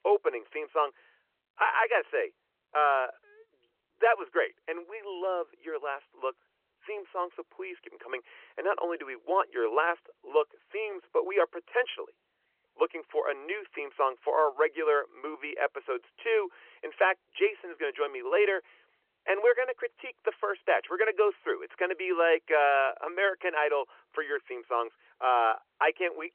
opening theme song. I, I gotta say, uh, that was great. and we love your last look theme song, so please keep them coming. And not only do we want your last look themes, but we are potentially looking for a new theme song for our regular movie episodes too. In fact, Jason is gonna join me later, and we're gonna critique the first batch. We're gonna go through. It's gonna be like uh, American Idol for your theme songs. Uh, I can't wait